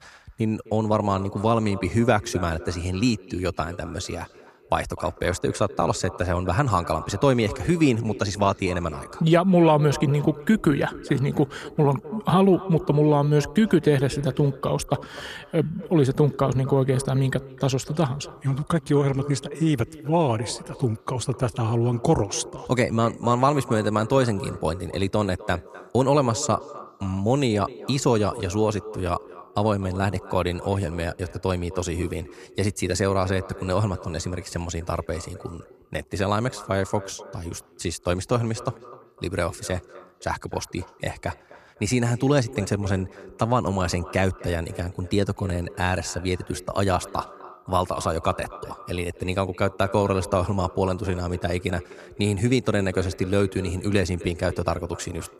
niin on varmaan niin valmiimpi hyväksymään, että siihen liittyy jotain tämmöisiä vaihtokauppia, joista yksi saattaa olla se, että se on vähän hankalampi. Se toimii ehkä hyvin, mutta siis vaatii enemmän aikaa. Ja mulla on myöskin niinku kykyjä. siis niinku Mulla on halu, mutta mulla on myös kyky tehdä sitä tunkkausta, Ö, oli se tunkkaus niinku oikeastaan minkä tasosta tahansa. Niin, mutta kaikki ohjelmat, niistä eivät vaadi sitä tunkkausta, tätä haluan korostaa. Okei, okay, mä, mä oon valmis myöntämään toisenkin pointin, eli ton, että on olemassa monia isoja ja suosittuja – avoimen lähdekoodin ohjelmia, jotka toimii tosi hyvin. Ja sitten siitä seuraa se, että kun ne ohjelmat on esimerkiksi semmoisiin tarpeisiin kuin nettiselaimeksi, Firefox tai just siis toimisto LibreOffice, sähköposti ehkä, niin siinähän tulee sitten semmoisen tavanomaisen käyttäjän ikään kuin tietokoneen ääressä vietetystä ajasta valtaosa on jo katettua. Eli että niin kun käyttää kourallista ohjelmaa puolentusinaa mitä ikinä, niin hyvin todennäköisesti löytyy niihin yleisimpiin käyttötarkoituksiin just